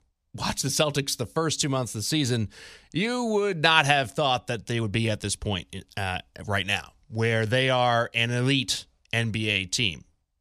watch the Celtics the first two months of the season, you would not have thought that they would be at this point uh, right now, where they are an elite NBA team,